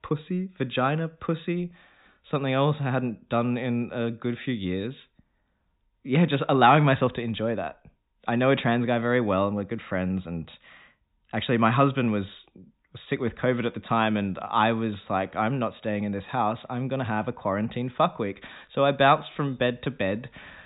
pussy, vagina pussy, something else I hadn't done in a good few years. Yeah, just allowing myself to enjoy that. I know a trans guy very well, and we're good friends. And actually, my husband was sick with COVID at the time, and I was like, "I'm not staying in this house. I'm gonna have a quarantine fuck week." So I bounced from bed to bed